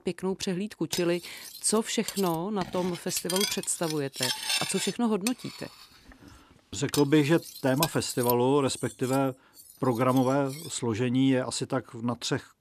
pěknou přehlídku, čili co všechno na tom festivalu představujete a co všechno hodnotíte? Řekl bych, že téma festivalu, respektive programové složení je asi tak na třech